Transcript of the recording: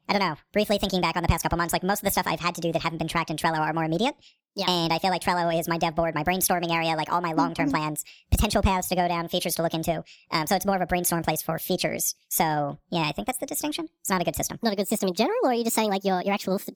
i don't know briefly thinking back on the past couple months like most of the stuff i've had to do that haven't been tracked in trello are more immediate yeah and i feel like trello is my dev board my brainstorming area like all my long term mm-hmm. plans potential paths to go down features to look into um, so it's more of a brainstorm place for features so yeah i think that's the distinction it's not a good system. Not a good system in general? Or are you just saying like your your actual